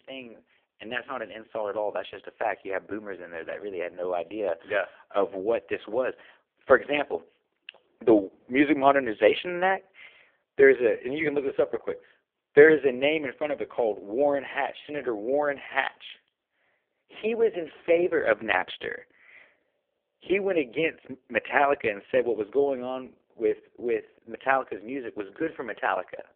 thing. And that's not an insult at all. That's just a fact. You have boomers in there that really had no idea yeah. of what this was. For example, the Music Modernization Act, there's a, and you can look this up real quick. There is a name in front of it called Warren Hatch, Senator Warren Hatch. He was in favor of Napster. He went against Metallica and said what was going on with, with Metallica's music was good for Metallica.